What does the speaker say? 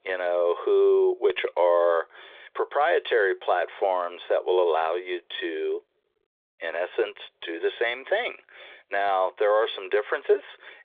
You know, who which are proprietary platforms that will allow you to in essence do the same thing. Now there are some differences